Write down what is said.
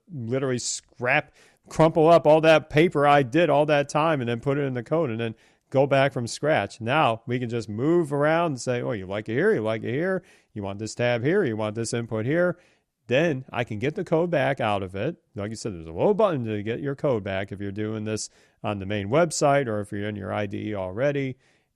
literally scrap, crumple up all that paper I did all that time and then put it in the code and then go back from scratch. Now we can just move around and say, oh, you like it here, you like it here, you want this tab here, you want this input here then I can get the code back out of it like you said there's a little button to get your code back if you're doing this on the main website or if you're in your IDE already